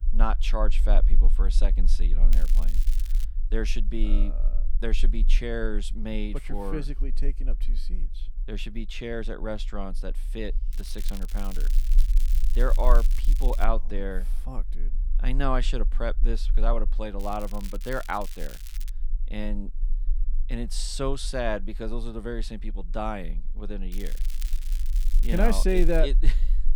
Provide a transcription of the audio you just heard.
not charge fat people for a second seat on an airplane. There should be uh, there should be chairs made. But you physically taking up two seats. There should be chairs at restaurants that fit the 600 pounder. There are people out oh, there. Fuck, dude. I know I should have prepped this because I would have played a lot of them, but they're out there, and. And it's so sad because those are the very same people dying within a year. You Can know, I say it, that it...